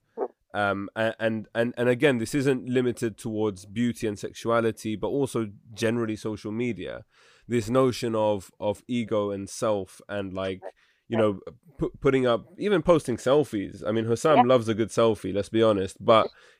um, and, and and and again, this isn't limited towards beauty and sexuality, but also generally social media, this notion of of ego and self and like you know put, putting up even posting selfies i mean hassan yeah. loves a good selfie let's be honest but